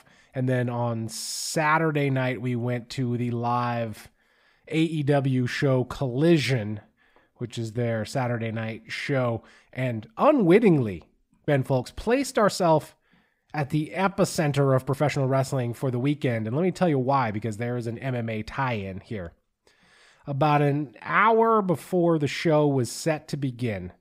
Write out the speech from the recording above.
and then on Saturday night, we went to the live Aew show Collision, which is their Saturday night show. and unwittingly, Ben Folks placed ourselves at the epicenter of professional wrestling for the weekend. And let me tell you why, because there is an MMA tie-in here. About an hour before the show was set to begin.